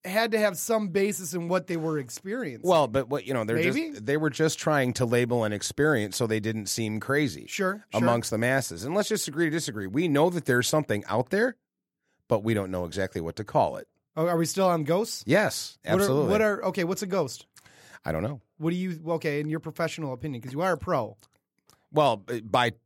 had to have some basis in what they were experiencing. Well, but what you know, they're just, they were just trying to label an experience so they didn't seem crazy. Sure, sure. amongst the masses. And let's just agree to disagree. We know that there's something out there, but we don't know exactly what to call it. Are we still on ghosts? Yes, absolutely. What are, what are okay? What's a ghost? I don't know. What do you okay? In your professional opinion, because you are a pro. Well, by